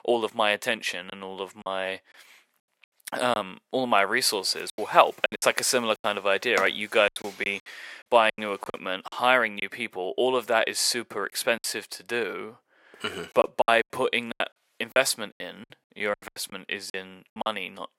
all of my attention and all of my, um, all of my resources will help. And it's like a similar kind of idea, right? You guys will be. Buying new equipment, hiring new people—all of that is super expensive to do. Mm-hmm. But by putting that investment in, your investment is in money, not